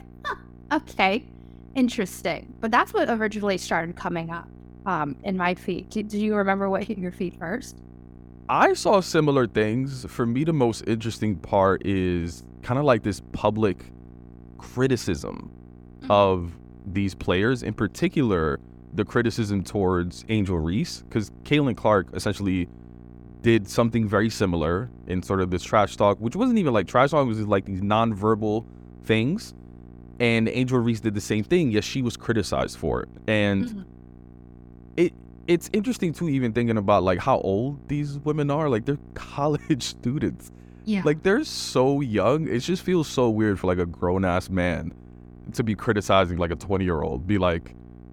huh, okay interesting but that's what originally started coming up um in my feet do you remember what hit your feet first i saw similar things for me the most interesting part is kind of like this public criticism mm-hmm. of these players in particular the criticism towards angel reese because Caitlin clark essentially did something very similar in sort of this trash talk, which wasn't even like trash talk, it was just like these nonverbal things. And Angel Reese did the same thing. Yes, she was criticized for it. And mm-hmm. it it's interesting too, even thinking about like how old these women are. Like they're college students. Yeah. Like they're so young. It just feels so weird for like a grown ass man to be criticizing like a 20 year old. Be like,